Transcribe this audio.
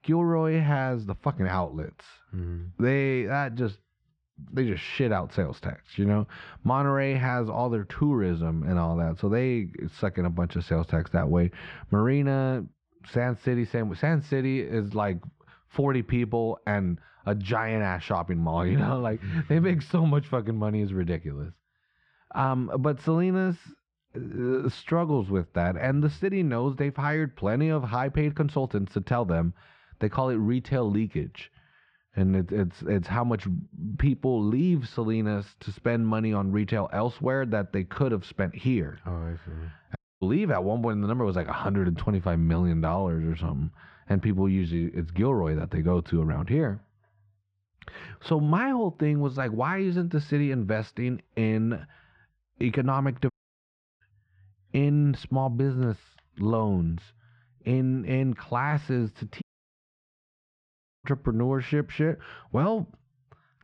Gilroy has the fucking outlets. Mm-hmm. They that just they just shit out sales tax. You know, Monterey has all their tourism and all that, so they suck in a bunch of sales tax that way. Marina, San City, same. Sand City is like. Forty people and a giant ass shopping mall, you know, like they make so much fucking money, is ridiculous. Um, But Salinas struggles with that, and the city knows they've hired plenty of high paid consultants to tell them. They call it retail leakage, and it's, it's it's how much people leave Salinas to spend money on retail elsewhere that they could have spent here. Oh, I see. believe at one point the number was like hundred and twenty five million dollars or something. And people usually it's Gilroy that they go to around here. So my whole thing was like, why isn't the city investing in economic development, in small business loans, in in classes to teach entrepreneurship shit. Well,